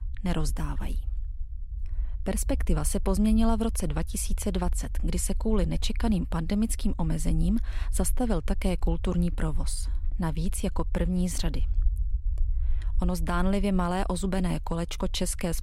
nerozdávají. Perspektiva se pozměnila v roce 2020, kdy se kvůli nečekaným pandemickým omezením zastavil také kulturní provoz, navíc jako první z řady. Ono zdánlivě malé ozubené kolečko české